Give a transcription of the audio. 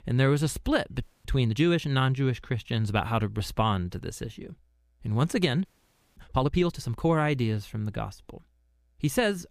And there was a split between the Jewish and non Jewish Christians about how to respond to this issue. And once again, Paul appeals to some core ideas from the gospel. He says,